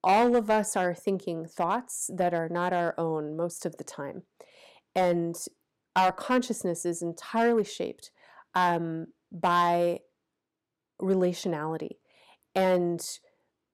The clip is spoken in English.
all of us are thinking thoughts that are not our own most of the time. And our consciousness is entirely shaped um, by relationality. And